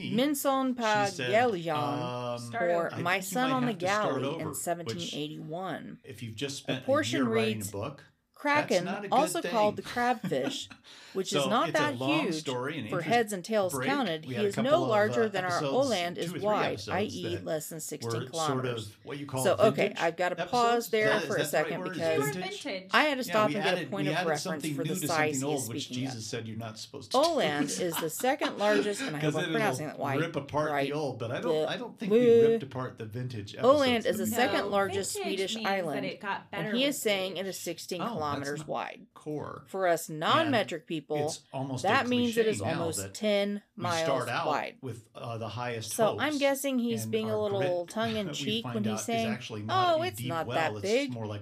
Minson Pa Geljan, or My Son on the Galley, in 1781. A portion reads Kraken, also called the crabfish. Which is not that huge, for heads and tails counted, he is no larger than our Oland is wide, i.e. less than 16 kilometers. So okay, I've got to pause there for a second because I had to stop and get a point of reference for the size he is speaking of. Oland is the second largest, and I hope I'm pronouncing that white, right? Bleh, bleh. Oland is the second largest Swedish island, and he is saying it is 16 kilometers wide for us non metric people that means it is almost 10 miles wide so i'm guessing he's being a little tongue in cheek when he's saying oh it's not that big